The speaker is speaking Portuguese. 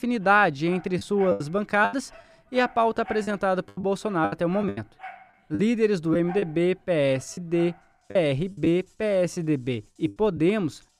entre suas bancadas e a pauta apresentada por Bolsonaro até o momento. Líderes do MDB, PSD, PRB, PSDB e Podemos